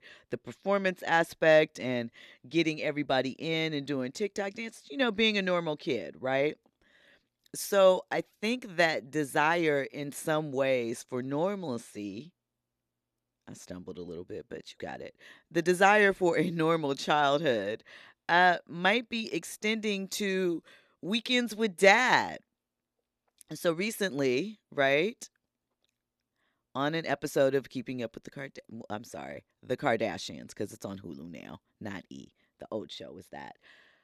the performance aspect and getting everybody in and doing TikTok dance, you know, being a normal kid, right? So, I think that desire in some ways for normalcy, I stumbled a little bit, but you got it. The desire for a normal childhood uh, might be extending to weekends with dad. So, recently, right, on an episode of Keeping Up with the Card- I'm sorry, the Kardashians, because it's on Hulu now, not E. The old show was that.